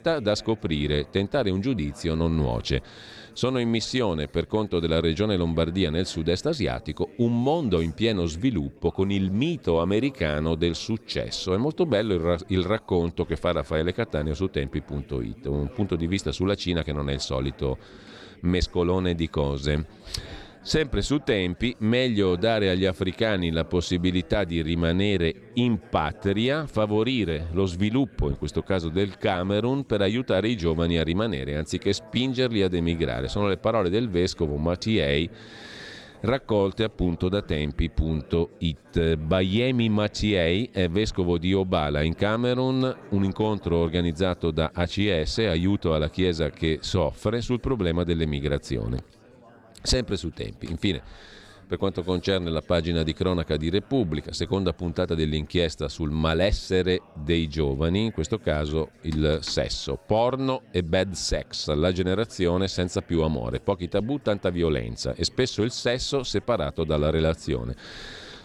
da scoprire tentare un giudizio non nuoce sono in missione per conto della regione Lombardia nel sud-est asiatico un mondo in pieno sviluppo con il mito americano del successo è molto bello il, rac- il racconto che fa Raffaele Cattaneo su tempi.it un punto di vista sulla Cina che non è il solito mescolone di cose Sempre su Tempi, meglio dare agli africani la possibilità di rimanere in patria, favorire lo sviluppo, in questo caso del Camerun, per aiutare i giovani a rimanere anziché spingerli ad emigrare. Sono le parole del vescovo Mathieu raccolte appunto da Tempi.it. Bayemi Mathieu è vescovo di Obala in Camerun, un incontro organizzato da ACS, aiuto alla Chiesa che soffre, sul problema dell'emigrazione. Sempre su tempi. Infine, per quanto concerne la pagina di cronaca di Repubblica, seconda puntata dell'inchiesta sul malessere dei giovani, in questo caso il sesso. Porno e bad sex. La generazione senza più amore. Pochi tabù, tanta violenza, e spesso il sesso separato dalla relazione.